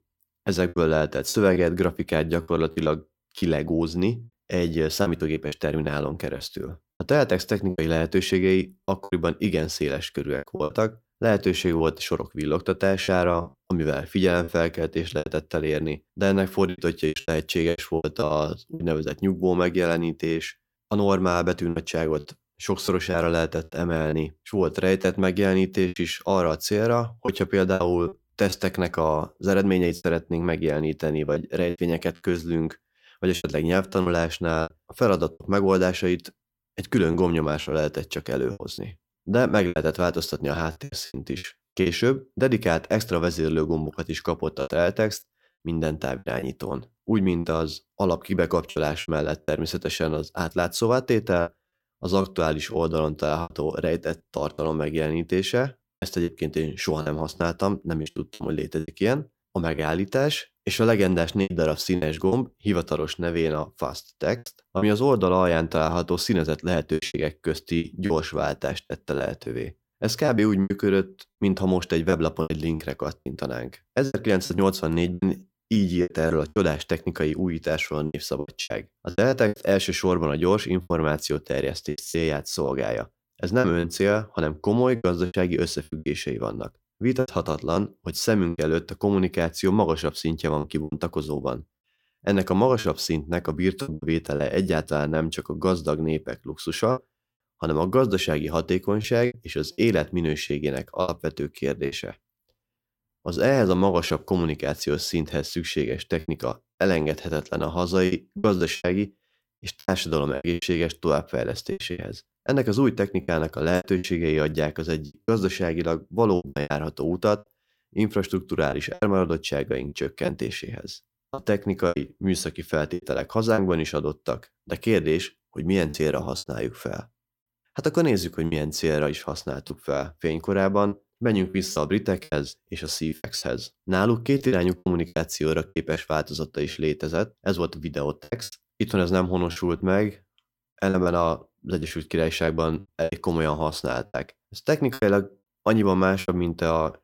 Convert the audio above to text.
ezekből lehetett szöveget, grafikát gyakorlatilag kilegózni egy számítógépes terminálon keresztül. A Teletex technikai lehetőségei akkoriban igen széles körülek voltak, lehetőség volt sorok villogtatására, amivel figyelemfelkeltés lehetett elérni, de ennek fordítottja is lehetséges volt az úgynevezett nyugvó megjelenítés, a normál betűnagyságot sokszorosára lehetett emelni, és volt rejtett megjelenítés is arra a célra, hogyha például teszteknek az eredményeit szeretnénk megjeleníteni, vagy rejtvényeket közlünk, vagy esetleg nyelvtanulásnál a feladatok megoldásait egy külön gomnyomásra lehetett csak előhozni. De meg lehetett változtatni a háttérszint is. Később dedikált extra vezérlő gombokat is kapott a teletext minden távirányítón. Úgy, mint az alap kibekapcsolás mellett természetesen az átlátszóvátétel, az aktuális oldalon található rejtett tartalom megjelenítése, ezt egyébként én soha nem használtam, nem is tudtam, hogy létezik ilyen, a megállítás, és a legendás négy darab színes gomb hivatalos nevén a Fast Text, ami az oldal alján található színezett lehetőségek közti gyors váltást tette lehetővé. Ez kb. úgy működött, mintha most egy weblapon egy linkre kattintanánk. 1984-ben így írt erről a csodás technikai újításról a névszabadság. A teletext elsősorban a gyors információterjesztés célját szolgálja. Ez nem öncél, hanem komoly gazdasági összefüggései vannak. Vitathatatlan, hogy szemünk előtt a kommunikáció magasabb szintje van kivontakozóban. Ennek a magasabb szintnek a birtokba vétele egyáltalán nem csak a gazdag népek luxusa, hanem a gazdasági hatékonyság és az életminőségének alapvető kérdése. Az ehhez a magasabb kommunikációs szinthez szükséges technika elengedhetetlen a hazai, gazdasági, és társadalom egészséges továbbfejlesztéséhez. Ennek az új technikának a lehetőségei adják az egyik gazdaságilag valóban járható utat, infrastruktúrális elmaradottságaink csökkentéséhez. A technikai, műszaki feltételek hazánkban is adottak, de kérdés, hogy milyen célra használjuk fel. Hát akkor nézzük, hogy milyen célra is használtuk fel fénykorában, menjünk vissza a Britekhez és a Cifexhez. Náluk kétirányú kommunikációra képes változata is létezett, ez volt a Videotex, itthon ez nem honosult meg, elemen az Egyesült Királyságban elég komolyan használták. Ez technikailag annyiban másabb, mint a